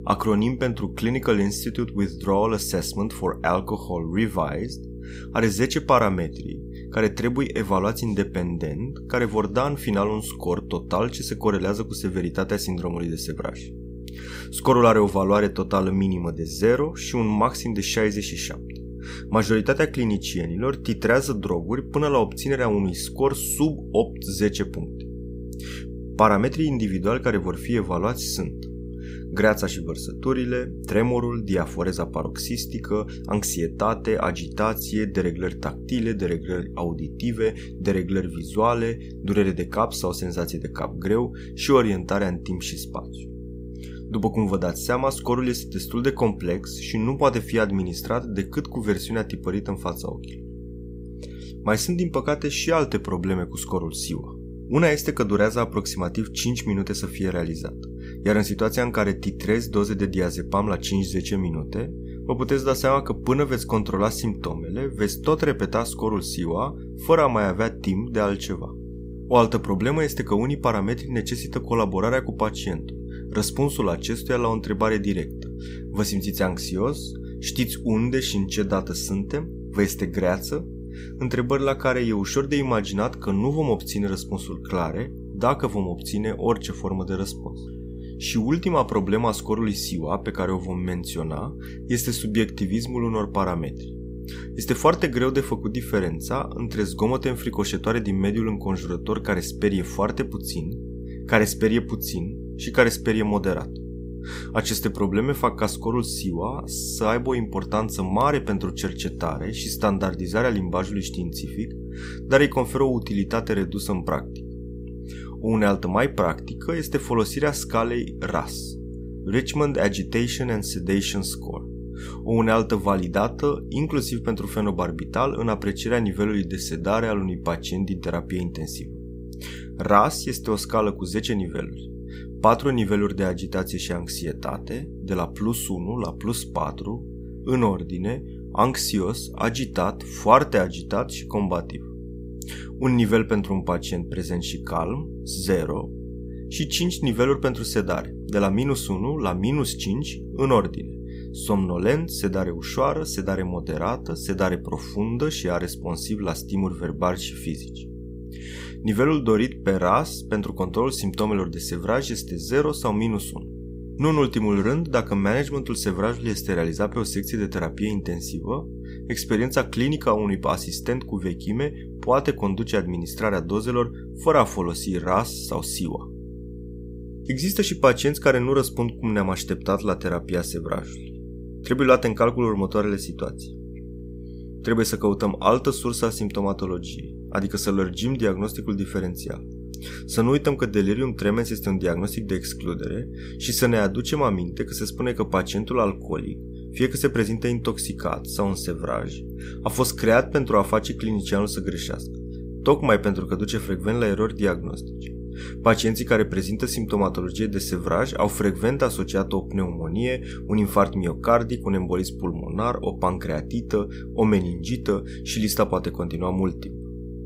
acronim pentru Clinical Institute Withdrawal Assessment for Alcohol Revised, are 10 parametri care trebuie evaluați independent, care vor da în final un scor total ce se corelează cu severitatea sindromului de sevraj. Scorul are o valoare totală minimă de 0 și un maxim de 67. Majoritatea clinicienilor titrează droguri până la obținerea unui scor sub 8-10 puncte. Parametrii individuali care vor fi evaluați sunt greața și vărsăturile, tremorul, diaforeza paroxistică, anxietate, agitație, dereglări tactile, dereglări auditive, dereglări vizuale, durere de cap sau senzație de cap greu și orientarea în timp și spațiu. După cum vă dați seama, scorul este destul de complex și nu poate fi administrat decât cu versiunea tipărită în fața ochii. Mai sunt din păcate și alte probleme cu scorul SIWA. Una este că durează aproximativ 5 minute să fie realizat, iar în situația în care titrezi doze de diazepam la 5-10 minute, vă puteți da seama că până veți controla simptomele, veți tot repeta scorul SIWA fără a mai avea timp de altceva. O altă problemă este că unii parametri necesită colaborarea cu pacientul, răspunsul acestuia la o întrebare directă. Vă simțiți anxios? Știți unde și în ce dată suntem? Vă este greață? Întrebări la care e ușor de imaginat că nu vom obține răspunsul clare dacă vom obține orice formă de răspuns. Și ultima problemă a scorului SIWA pe care o vom menționa este subiectivismul unor parametri. Este foarte greu de făcut diferența între zgomote înfricoșătoare din mediul înconjurător care sperie foarte puțin, care sperie puțin și care sperie moderat. Aceste probleme fac ca scorul SIWA să aibă o importanță mare pentru cercetare și standardizarea limbajului științific, dar îi conferă o utilitate redusă în practică. O unealtă mai practică este folosirea scalei RAS. Richmond Agitation and Sedation Score o unealtă validată, inclusiv pentru fenobarbital, în aprecierea nivelului de sedare al unui pacient din terapie intensivă. RAS este o scală cu 10 niveluri. 4 niveluri de agitație și anxietate, de la plus 1 la plus 4, în ordine, anxios, agitat, foarte agitat și combativ. Un nivel pentru un pacient prezent și calm, 0, și 5 niveluri pentru sedare, de la minus 1 la minus 5, în ordine. Somnolent, sedare ușoară, sedare moderată, sedare profundă și are responsiv la stimuli verbali și fizici. Nivelul dorit pe ras pentru controlul simptomelor de sevraj este 0 sau minus 1. Nu în ultimul rând, dacă managementul sevrajului este realizat pe o secție de terapie intensivă, experiența clinică a unui asistent cu vechime poate conduce administrarea dozelor fără a folosi ras sau SIWA. Există și pacienți care nu răspund cum ne-am așteptat la terapia sevrajului. Trebuie luate în calcul următoarele situații. Trebuie să căutăm altă sursă a simptomatologiei, adică să lărgim diagnosticul diferențial. Să nu uităm că delirium tremens este un diagnostic de excludere și să ne aducem aminte că se spune că pacientul alcoolic, fie că se prezintă intoxicat sau în sevraj, a fost creat pentru a face clinicianul să greșească, tocmai pentru că duce frecvent la erori diagnostice. Pacienții care prezintă simptomatologie de sevraj au frecvent asociată o pneumonie, un infart miocardic, un embolis pulmonar, o pancreatită, o meningită și lista poate continua mult timp.